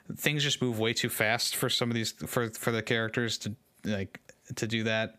things just move way too fast for some of these for for the characters to like to do that.